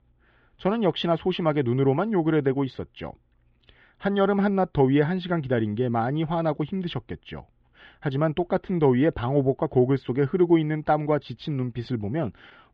저는 역시나 소심하게 눈으로만 욕을 해대고 있었죠. 한여름 한낮 더위에 한 시간 기다린 게 많이 화나고 힘드셨겠죠. 하지만 똑같은 더위에 방호복과 고글 속에 흐르고 있는 땀과 지친 눈빛을 보면